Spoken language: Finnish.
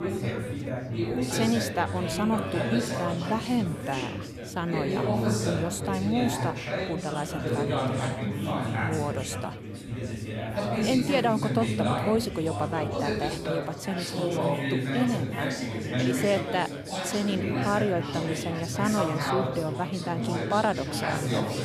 senistä on sanottu yhtään vähempää sanoja kuin jostain muusta buddhalaisen tradition muodosta. En tiedä, onko totta, mutta voisiko jopa väittää, että ehkä jopa senistä on sanottu enemmän. Eli se, että senin harjoittamisen ja sanojen suhde on vähintäänkin paradoksaalinen.